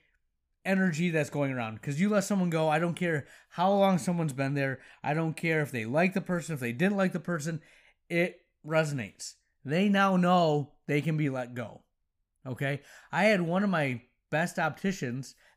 Energy that's going around because you let someone go. I don't care how long someone's been there. I don't care if they like the person, if they didn't like the person. It resonates. They now know they can be let go. Okay. I had one of my best opticians